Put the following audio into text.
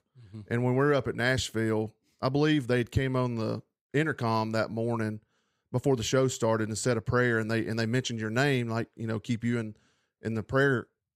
and when we were up at Nashville, I believe they came on the intercom that morning before the show started and said a prayer and they and they mentioned your name, like you know, keep you in in the prayer